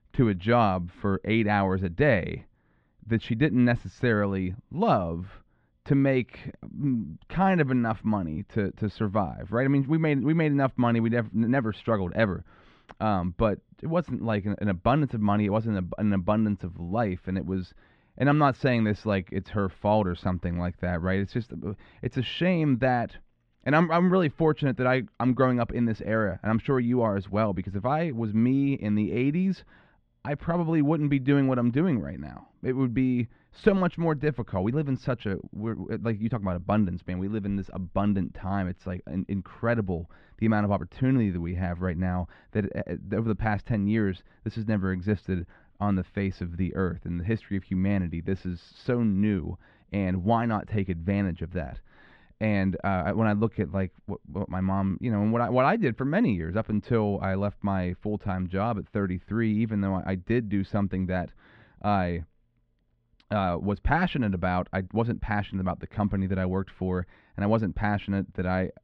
to a job for 8 hours a day that she didn't necessarily love to make kind of enough money to, to survive right i mean we made we made enough money we never, never struggled ever um, but it wasn't like an abundance of money it wasn't an abundance of life and it was and I'm not saying this like it's her fault or something like that, right? It's just it's a shame that, and I'm I'm really fortunate that I I'm growing up in this era, and I'm sure you are as well. Because if I was me in the '80s, I probably wouldn't be doing what I'm doing right now. It would be so much more difficult. We live in such a we're like you talk about abundance, man. We live in this abundant time. It's like an incredible the amount of opportunity that we have right now. That over the past ten years, this has never existed. On the face of the earth, in the history of humanity, this is so new. And why not take advantage of that? And uh, when I look at like what, what my mom, you know, and what I, what I did for many years up until I left my full time job at 33, even though I did do something that I uh, was passionate about, I wasn't passionate about the company that I worked for, and I wasn't passionate that I.